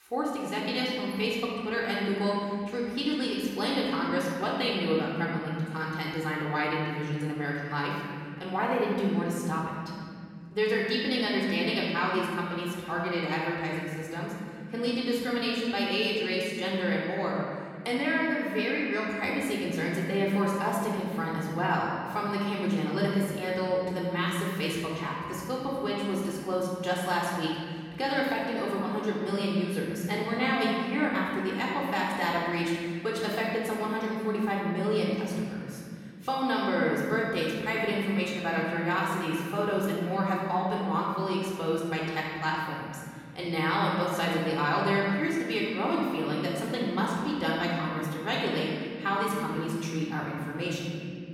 forced executives from Facebook, Twitter, and Google to repeatedly explain to Congress what they knew about Kremlin-linked content designed to widen divisions in American life and why they didn't do more to stop it. There's our deepening understanding of how these companies' targeted advertising systems can lead to discrimination by age, race, gender, and more. And there are the very real privacy concerns that they have forced us to confront as well, from the Cambridge Analytica scandal to the massive Facebook hack, the scope of which was disclosed just last week, together affecting over 100 million users. And we're now a year after the Equifax data breach, which affected some 145 million customers. Phone numbers, birth dates, private information about our curiosities, photos, and more have all been wrongfully exposed by tech platforms. And now, on both sides of the aisle, there appears to be a growing feeling that something must be done by Congress to regulate how these companies treat our information.